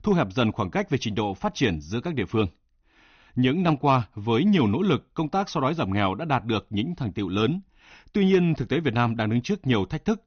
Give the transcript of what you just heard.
thu hẹp dần khoảng cách về trình độ phát triển giữa các địa phương. Những năm qua, với nhiều nỗ lực, công tác xóa đói giảm nghèo đã đạt được những thành tựu lớn. Tuy nhiên, thực tế Việt Nam đang đứng trước nhiều thách thức